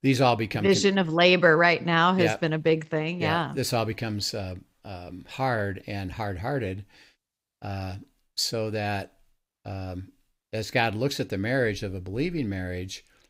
these all become vision con- of labor right now has yep. been a big thing. Yeah, yeah. This all becomes uh, um, hard and hard hearted uh so that um, as God looks at the marriage of a believing marriage,